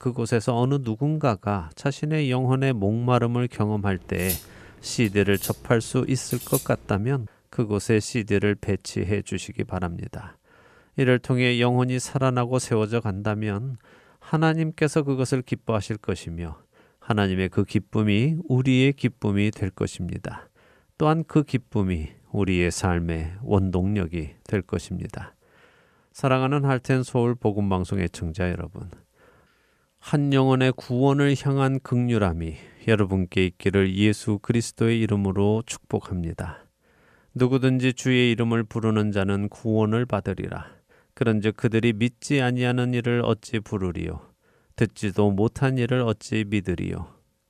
그곳에서 어느 누군가가 자신의 영혼의 목마름을 경험할 때에. C.D.를 접할 수 있을 것 같다면 그곳에 C.D.를 배치해 주시기 바랍니다. 이를 통해 영혼이 살아나고 세워져 간다면 하나님께서 그것을 기뻐하실 것이며 하나님의 그 기쁨이 우리의 기쁨이 될 것입니다. 또한 그 기쁨이 우리의 삶의 원동력이 될 것입니다. 사랑하는 할텐 서울 복음방송의 청자 여러분, 한 영혼의 구원을 향한 극류함이 여러분께 있기를 예수 그리스도의 이름으로 축복합니다. 누구든지 주의 이름을 부르는 자는 구원을 받으리라. 그런 즉 그들이 믿지 아니하는 일을 어찌 부르리요? 듣지도 못한 일을 어찌 믿으리요?